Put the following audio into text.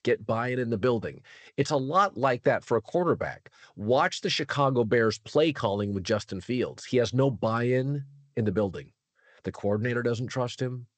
Get buy in in the building. It's a lot like that for a quarterback. Watch the Chicago Bears play calling with Justin Fields. He has no buy in in the building. The coordinator doesn't trust him.